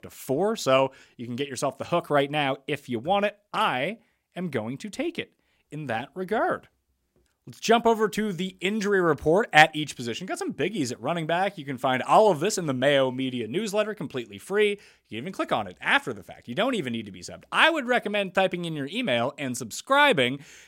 to four. So you can get yourself the hook right now if you want it. I am going to take it in that regard. Let's jump over to the injury report at each position. Got some biggies at running back. You can find all of this in the Mayo Media newsletter completely free. You can even click on it after the fact. You don't even need to be subbed. I would recommend typing in your email and subscribing,